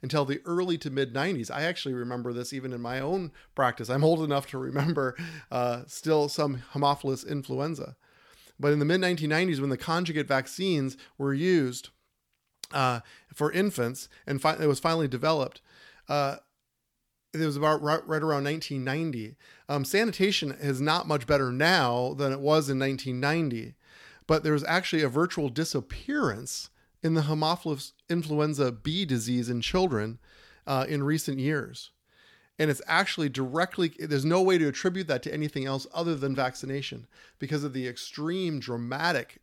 until the early to mid 90s. I actually remember this even in my own practice. I'm old enough to remember uh, still some Haemophilus influenza. But in the mid 1990s, when the conjugate vaccines were used uh, for infants and it was finally developed, uh, it was about right right around 1990. Um, Sanitation is not much better now than it was in 1990, but there was actually a virtual disappearance. In the Haemophilus influenza B disease in children uh, in recent years. And it's actually directly, there's no way to attribute that to anything else other than vaccination because of the extreme dramatic